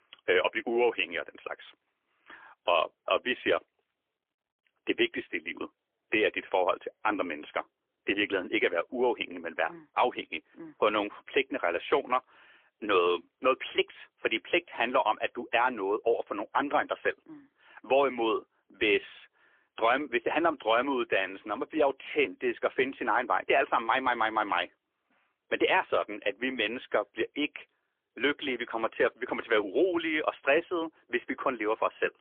Og øh, blive uafhængig af den slags. Og, og vi siger, det vigtigste i livet, det er dit forhold til andre mennesker. Det er virkelig ikke at være uafhængig, men at være mm. afhængig mm. på nogle forpligtende relationer, noget, noget pligt, fordi pligt handler om, at du er noget over for nogle andre end dig selv. Mm. Hvorimod, hvis, drøm, hvis det handler om drømmeuddannelsen, om at blive autentisk og finde sin egen vej, det er alt sammen mig, mig, mig, mig, mig. Mm. Men det er sådan, at vi mennesker bliver ikke lykkelige, vi kommer, til at, vi kommer til at være urolige og stressede, hvis vi kun lever for os selv